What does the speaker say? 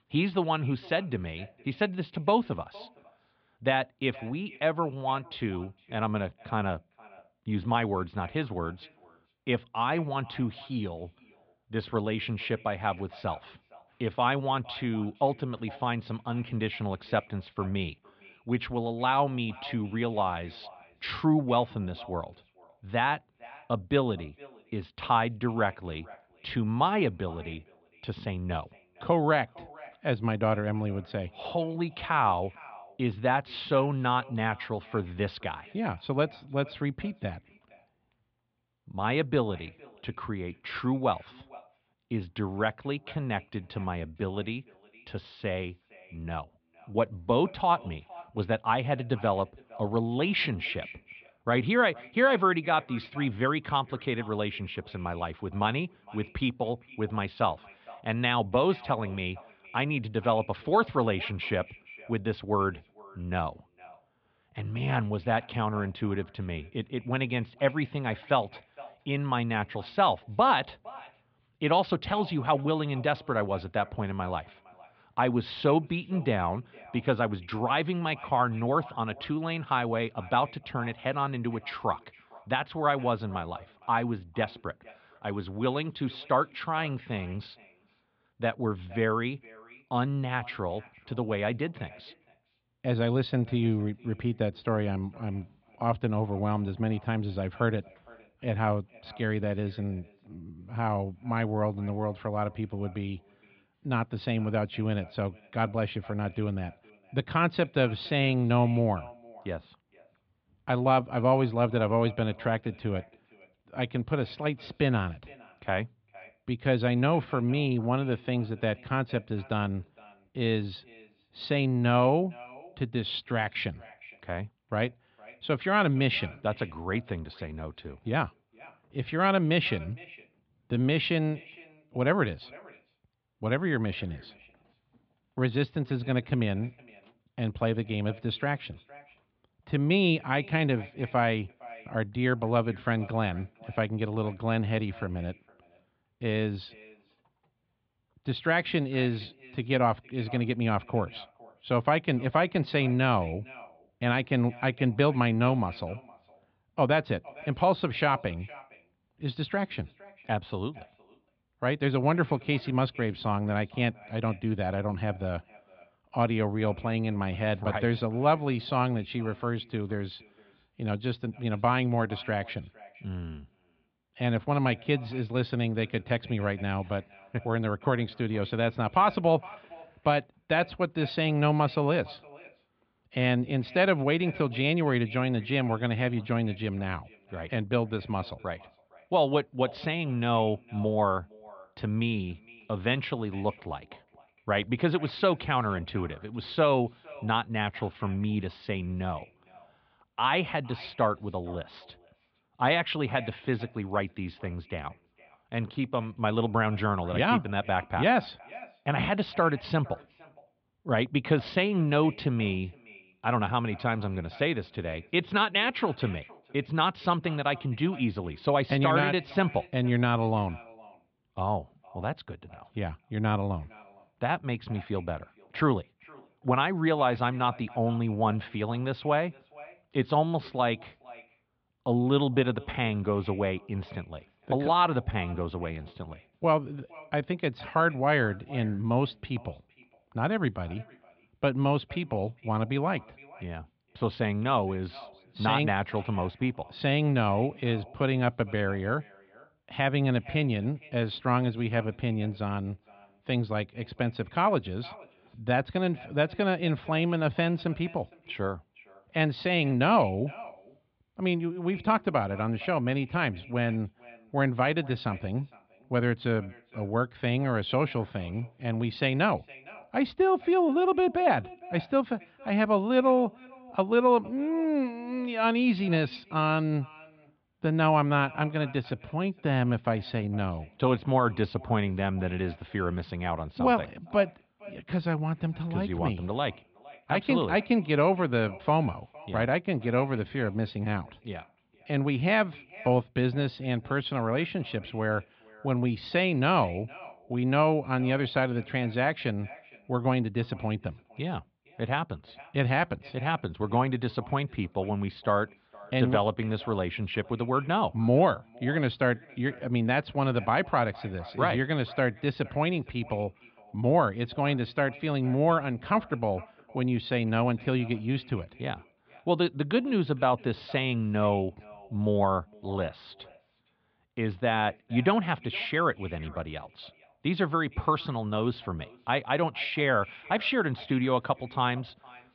He's the one who said to me, he said this to both of us. That if we ever want to, and I'm going to kind of use my words, not his words, if I want to heal this relationship I have with self, if I want to ultimately find some unconditional acceptance for me, which will allow me to realize true wealth in this world, that ability is tied directly to my ability to say no. Correct, as my daughter Emily would say. Holy cow. Is that so not natural for this guy? Yeah, so let's, let's repeat that. My ability to create true wealth is directly connected to my ability to say no. What Bo taught me was that I had to develop a relationship, right? Here, I, here I've already got these three very complicated relationships in my life with money, with people, with myself. And now Bo's telling me I need to develop a fourth relationship. With this word, no. And man, was that counterintuitive to me. It, it went against everything I felt in my natural self. But it also tells you how willing and desperate I was at that point in my life. I was so beaten down because I was driving my car north on a two lane highway, about to turn it head on into a truck. That's where I was in my life. I was desperate. I was willing to start trying things that were very unnatural to the way I did things. As I listen to you re- repeat that story I'm I'm often overwhelmed as many times as I've heard it and how scary that is and how my world and the world for a lot of people would be not the same without you in it. So God bless you for not doing that. The concept of saying no more. Yes. I love I've always loved it. I've always been attracted to it. I can put a slight spin on it, okay? Because I know for me one of the things that that concept has done is Say no to distraction. Okay. Right. So if you're on a mission, that's a great thing to say no to. Yeah. If you're on a mission, the mission, whatever it is, whatever your mission is, resistance is going to come in and play the game of distraction. To me, I kind of, if I, our dear beloved friend Glenn, if I can get a little Glenn heady for a minute, is distraction is to get off is going to get me off course so if i can if i can say no and i can i can build my no muscle oh that's it impulsive shopping is distraction absolutely right there's a wonderful casey musgrave song that i can't i don't do that i don't have the audio reel playing in my head but right. there's a lovely song that she refers to there's you know just a, you know buying more distraction mm. and if one of my kids is listening they could text me right now but we're in the recording studio, so that's not possible. But that's what this saying no muscle is. And instead of waiting till January to join the gym, we're going to have you join the gym now right. and build this muscle. Right. Well, what, what saying no more to me eventually looked like, right? Because it was so counterintuitive. It was so not natural for me to say no. I had to start with a list. I actually had to physically write these things down. And keep them, my little brown journal that yeah. I keep in that backpack. Yes. And I had to start it simple, right? Because saying no to me, I don't know how many times I'm gonna say this today, it's not natural to me. It's not something that I can do easily. So I and started not, it simple. And you're not alone. Oh, well, that's good to know. Yeah, you're not alone. That makes me feel better, truly. When I realize I'm not the only one feeling this way, it's almost like a little bit of the pang goes away instantly. The a co- lot of the pain goes away instantly. Well, I think it's hardwired in most people. Not everybody, but most people want to be liked. Yeah. So saying no is saying, not natural to most people. Saying no is putting up a barrier, having an opinion as strong as we have opinions on things like expensive colleges, that's going that's going to inflame and offend some people. Sure. And saying no, I mean, you, we've talked about it on the show many times when we're invited to something, whether it's a, a work thing or a social thing, and we say no. I still feel a little bit bad. I still fe- I have a little a little mm, uneasiness on the no. I'm not. I'm going to disappoint them if I say no. So it's more disappointing them than it is the fear of missing out on something. Well, but because I want them to like you want me. them to like. Absolutely, I can I can get over the FOMO, yeah. right? I can get over the fear of missing out. Yeah, and we have both business and personal relationships where when we say no we know on the other side of the transaction we're going to disappoint them yeah it happens it happens it happens we're going to disappoint people when we start and developing this relationship with the word no more you're going to start you i mean that's one of the byproducts of this is right. you're going to start disappointing people more it's going to start feeling more uncomfortable when you say no until you get used to it yeah well the, the good news about this saying no more list is that you don't have to share it with anybody else. These are very personal no's for me. I, I don't share, I've shared in studio a couple times